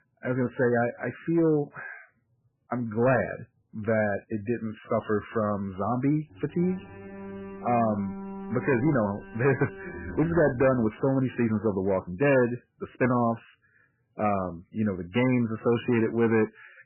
i, I was gonna say I, I feel i'm glad that it didn't suffer from zombie fatigue um because you know there we just got done with so many seasons of the walking dead the spin-offs um you know the games associated with it